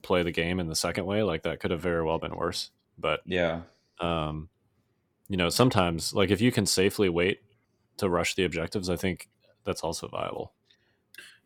play the game in the second way. Like that could have very well been worse, but yeah. Um, you know, sometimes like if you can safely wait to rush the objectives i think that's also viable